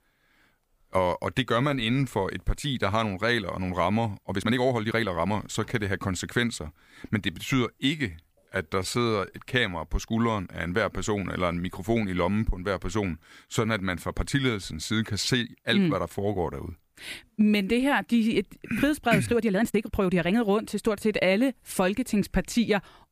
Og det gør man inden for et parti, der har nogle regler og nogle rammer. Og hvis man ikke overholder de regler og rammer, så kan det have konsekvenser. Men det betyder ikke, at der sidder et kamera på skulderen af enhver person, eller en mikrofon i lommen på enhver person, sådan at man fra partiledelsens side kan se alt, mm. hvad der foregår derude. Men det her, de et skriver, de har lavet en stikprøve, de har ringet rundt til stort set alle folketingspartier,